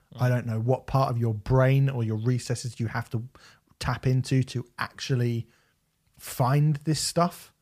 I don't know what part of your brain or your recesses you have to tap into to actually find this stuff